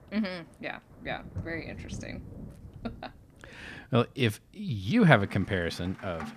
Mm-hmm. Yeah, yeah. Very interesting. well, if you have a comparison of